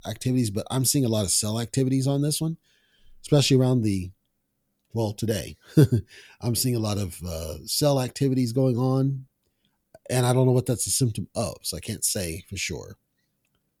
activities but i'm seeing a lot of sell activities on this one especially around the well today i'm seeing a lot of uh, sell activities going on and i don't know what that's a symptom of so i can't say for sure